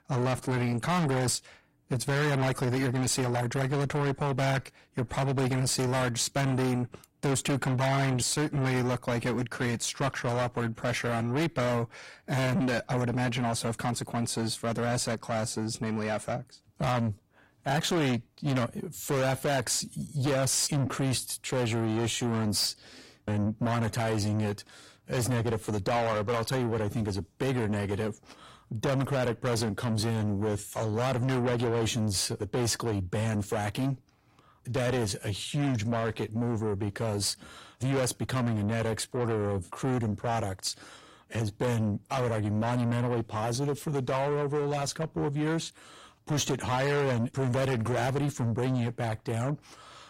a left leaning Congress, it's very unlikely that you're going to see a large regulatory pullback. You're probably going to see large spending. Those two combined certainly look like it would create structural upward pressure on repo. And I would imagine also have consequences for other asset classes, namely FX. Um- Actually, you know, for FX, yes, increased treasury issuance and monetizing it is negative for the dollar, but I'll tell you what I think is a bigger negative. Democratic president comes in with a lot of new regulations that basically ban fracking. That is a huge market mover because the US becoming a net exporter of crude and products has been, I would argue, monumentally positive for the dollar over the last couple of years pushed it higher and prevented gravity from bringing it back down.